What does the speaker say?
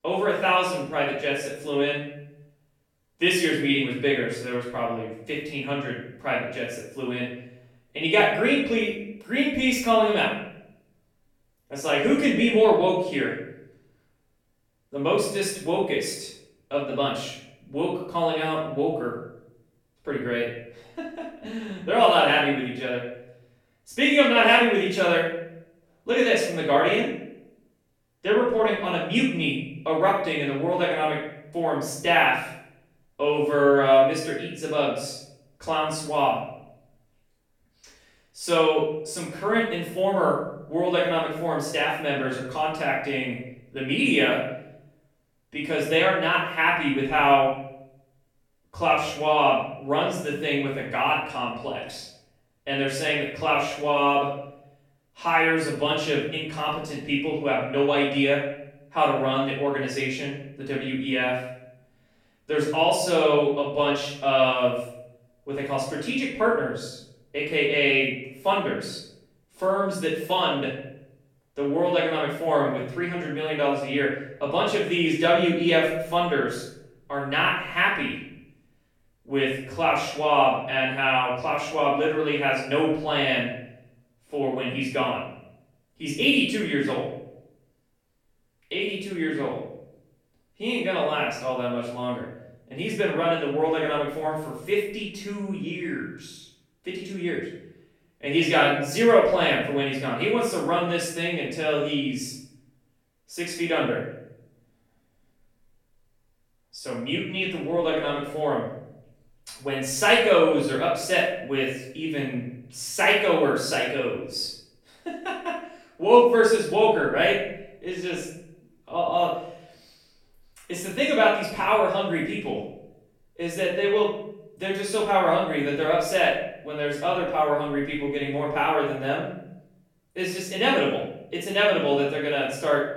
over a thousand private jets that flew in. This year's meeting was bigger, so there was probably 1,500 private jets that flew in, and you got Greenpeace calling them out. It's like who can be more woke here? the mostest wokest of the bunch woke calling out woker it's pretty great they're all not happy with each other speaking of not happy with each other look at this from the guardian they're reporting on a mutiny erupting in the world economic forum staff over uh, mr eat Eat-Za-Bug's clown swab so some current and former world economic forum staff members are contacting the media because they are not happy with how Klaus Schwab runs the thing with a God complex. And they're saying that Klaus Schwab hires a bunch of incompetent people who have no idea how to run the organization, the WEF. There's also a bunch of what they call strategic partners, AKA funders, firms that fund the world economic forum with 300 million dollars a year a bunch of these wef funders are not happy with klaus schwab and how klaus schwab literally has no plan for when he's gone he's 82 years old 82 years old he ain't gonna last all that much longer and he's been running the world economic forum for 52 years 52 years and he's got zero plan for when he's gone he wants to run this thing until he's six feet under so mutiny at the world economic forum when psychos are upset with even psycho psychos woke versus woker right it's just all, all it's the thing about these power hungry people is that they will they're just so power hungry that they're upset when there's other power hungry people getting more power than them, it's just inevitable. It's inevitable that they're gonna start